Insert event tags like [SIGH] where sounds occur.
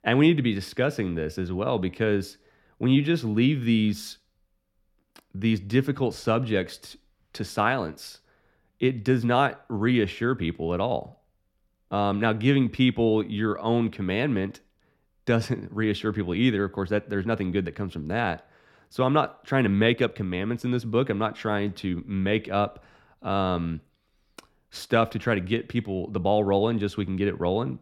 And we need to be discussing this as well, because when you just leave these these difficult subjects t- to silence, it does not reassure people at all. Um, now, giving people your own commandment doesn't [LAUGHS] reassure people either. Of course, that there's nothing good that comes from that. So, I'm not trying to make up commandments in this book. I'm not trying to make up. Um, Stuff to try to get people the ball rolling, just so we can get it rolling.